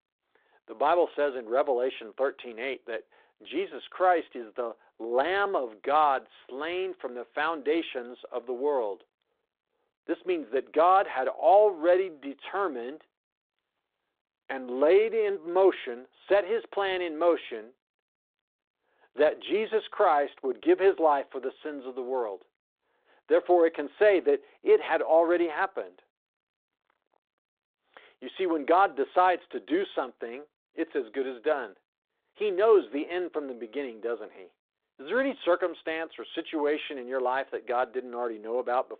The Bible says in Revelation thirteen eight that Jesus Christ is the Lamb of God slain from the foundations of the world. This means that God had already determined. And laid in motion, set his plan in motion, that Jesus Christ would give his life for the sins of the world. Therefore, it can say that it had already happened. You see, when God decides to do something, it's as good as done. He knows the end from the beginning, doesn't he? Is there any circumstance or situation in your life that God didn't already know about